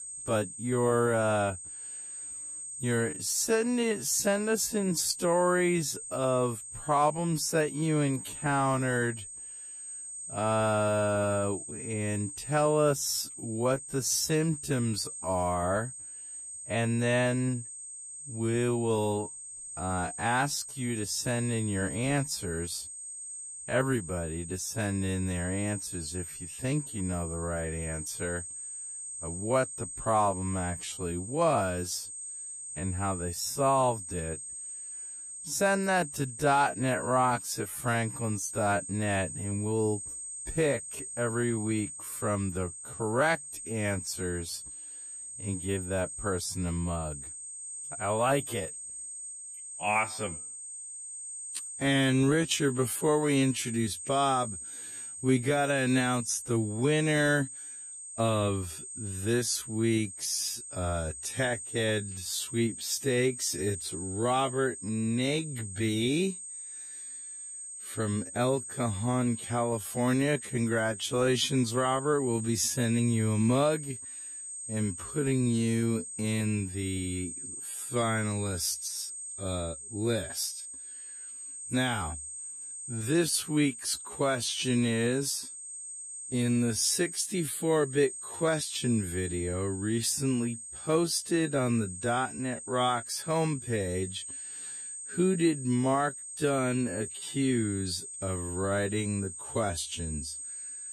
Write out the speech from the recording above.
But your uh, your send it, send us in stories of problems that you encountered uh and tell us what the symptoms are and then we will uh, ask you to send in your answers everybody to send in their answers if you think you know the right answer of what the problem actually was and how they solved it send that to dot net rocks at franklins.net and we'll pick every week from the correct answers and give that person a mug i like it awesome and richard before we introduce bob we got to announce the winner of this week's uh, tech ed sweepstakes it's robert Negby from el cajon california congratulations robert we'll be sending you a mug and putting you in the finalists uh, list now this week's question is in the 64-bit question video recently posted on the net rocks homepage who did mark dunn accuse of writing the questions